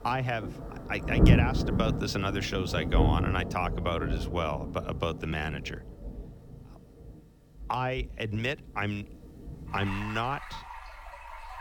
I have. I, I get asked about this in other shows I go on, and I talk about it as well about, about the manager. I admit I'm, I'm not,